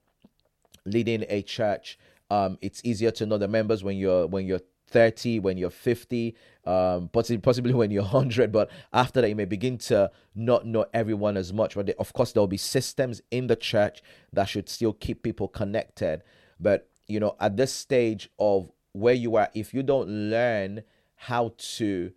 leading a church um it's easier to know the members when you're when you're Thirty when you're fifty um possibly, possibly when you're hundred but after that you may begin to not know everyone as much but they, of course there will be systems in the church that should still keep people connected but you know at this stage of where you are if you don't learn how to